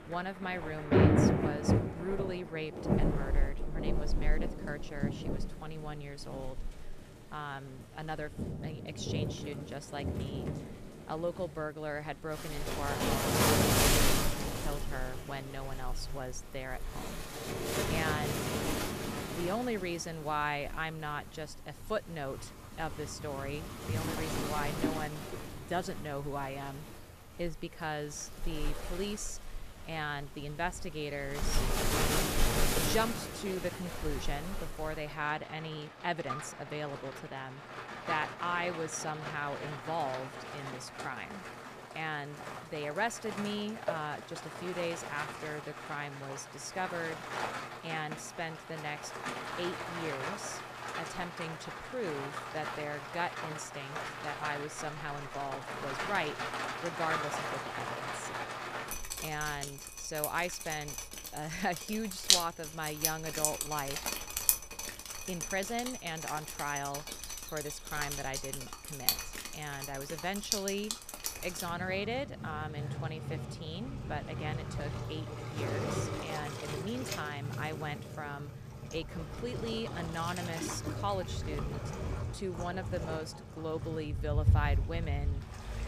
one of my roommates was brutally raped and murdered. Her name was Meredith Kircher. She was 21 years old, um, another exchange student just like me. A local burglar had broken into our home and raped and killed her when no one else was there at home. And the only reason why I'm not just a footnote of this story, the only reason why no one doesn't know who I am, is because the police and the investigators jumped to the conclusion before they had any evidence available to them. That I was somehow involved in this crime. And they arrested me uh, just a few days after the crime was discovered and spent the next eight years attempting to prove that their gut instinct that I was somehow involved was right, regardless of what the evidence said. And so I spent a, a huge swath of my young adult life in prison and on trial. For this crime that I didn't commit. And I was eventually exonerated um, in 2015, but again, it took eight years. And in the meantime, I went from a completely anonymous college student to one of the most globally vilified women